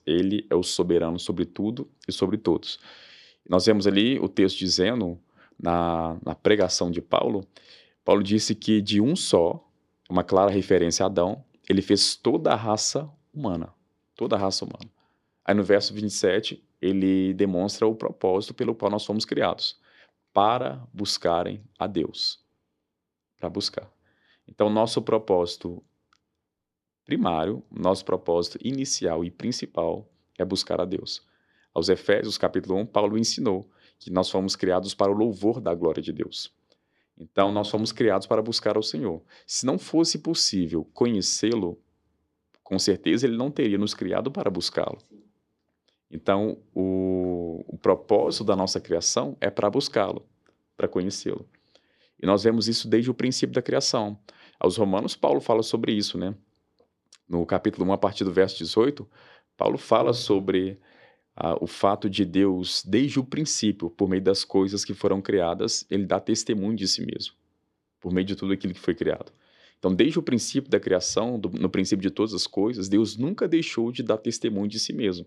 ele é o soberano sobre tudo e sobre todos. Nós vemos ali o texto dizendo. Na, na pregação de Paulo, Paulo disse que de um só, uma clara referência a Adão, ele fez toda a raça humana. Toda a raça humana. Aí no verso 27, ele demonstra o propósito pelo qual nós fomos criados: para buscarem a Deus. Para buscar. Então, nosso propósito primário, nosso propósito inicial e principal é buscar a Deus. Aos Efésios, capítulo 1, Paulo ensinou. Que nós fomos criados para o louvor da glória de Deus. Então, nós fomos criados para buscar o Senhor. Se não fosse possível conhecê-lo, com certeza ele não teria nos criado para buscá-lo. Então, o, o propósito da nossa criação é para buscá-lo, para conhecê-lo. E nós vemos isso desde o princípio da criação. Aos Romanos, Paulo fala sobre isso, né? No capítulo 1, a partir do verso 18, Paulo fala sobre. Ah, o fato de Deus, desde o princípio, por meio das coisas que foram criadas, ele dá testemunho de si mesmo. Por meio de tudo aquilo que foi criado. Então, desde o princípio da criação, do, no princípio de todas as coisas, Deus nunca deixou de dar testemunho de si mesmo.